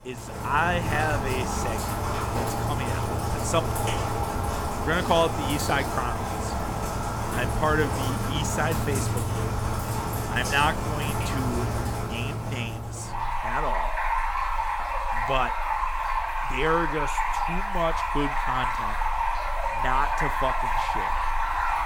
is I have a segment that's coming out at some point. We're gonna call it the East Side Chronicles. I'm part of the East Side Facebook group. I'm not going to name names at all. But they are just too much good content not to fucking share.